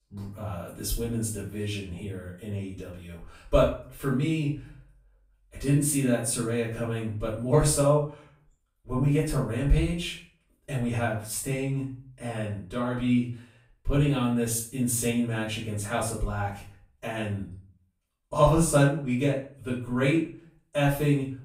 this women's division here in aew but for me I didn't see that saraya coming but more so. When we get to Rampage and we have Sting and Darby putting on this insane match against House of Black, and all of a sudden we get the great effing